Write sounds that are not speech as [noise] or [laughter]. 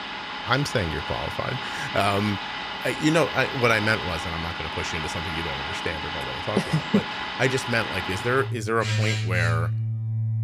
i'm saying you're qualified um, I, you know I, what i meant was and i'm not going to push you into something you don't understand or don't want to talk about but [laughs] i just meant like is there is there a point where